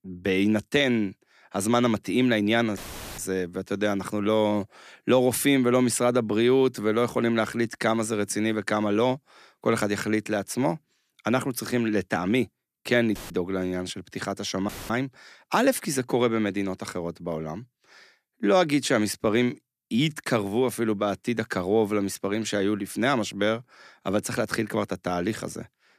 ב... הזמן המתאים לעניין הזה, ואתה יודע, אנחנו לא, לא רופאים ולא משרד הבריאות ולא יכולים להחליט כמה זה רציני וכמה לא, כל אחד יחליט לעצמו. אנחנו צריכים לטעמי כן לדאוג לעניין של פתיחת השמיים, א', כי זה קורה במדינות אחרות בעולם. לא אגיד שהמספרים יתקרבו אפילו בעתיד הקרוב למספרים שהיו לפני המשבר, אבל צריך להתחיל כבר את התהליך הזה.